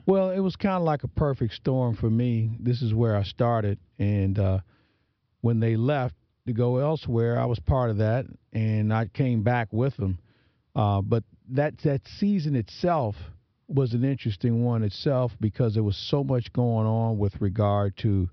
Well, it was kind of like a perfect storm for me. This is where I started. And, uh, when they left to go elsewhere, I was part of that, and I came back with them. Uh, but that, that season itself was an interesting one itself because there was so much going on with regard to